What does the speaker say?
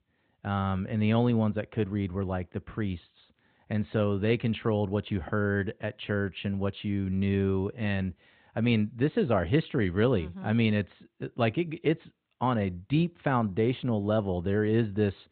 um, and the only ones that could read were like the priests. And so they controlled what you heard at church and what you knew. And I mean, this is our history, really. Mm-hmm. I mean, it's like it, it's on a deep foundational level. There is this